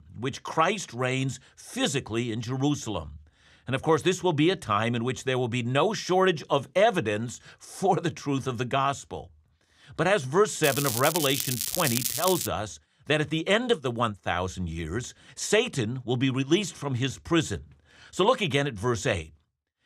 which Christ reigns physically in Jerusalem. And of course, this will be a time in which there will be no shortage of evidence for the truth of the gospel. But as verse 7 of Revelation 20 tells us, that at the end of the 1,000 years, Satan will be released from his prison. So look again at verse 8.